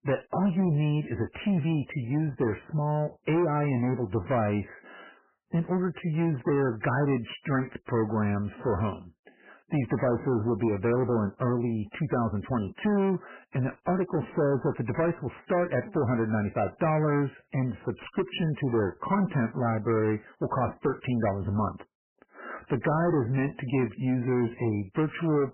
that all you need is a TV to use their small AI enabled device in order to use their guided strength programs for home. These devices will be available in early 2022, and the article says that the device will start at $495, and the subscription to their content library will cost $13 a month. The guide is meant to give users a virtual